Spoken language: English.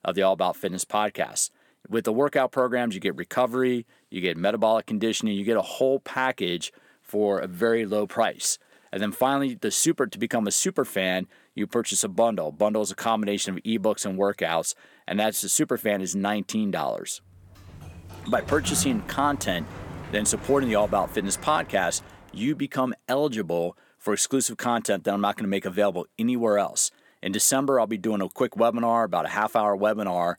of the All About Fitness Podcast. With the workout programs, you get recovery, you get metabolic conditioning, you get a whole package for a very low price. And then finally, the super to become a super fan, you purchase a bundle. Bundle is a combination of ebooks and workouts, and that's the super fan is $19. By purchasing content and supporting the All About Fitness Podcast, you become eligible for exclusive content that i'm not going to make available anywhere else in december i'll be doing a quick webinar about a half-hour webinar